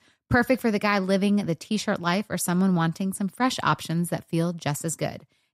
Perfect for the guy living the t shirt life or someone wanting some fresh options that feel just as good.